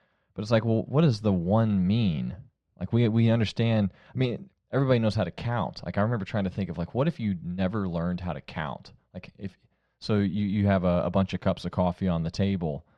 but it's like well, what does the one mean? Like we we understand. I mean, everybody knows how to count. Like I remember trying to think of like what if you never learned how to count? Like if so, you you have a, a bunch of cups of coffee on the table.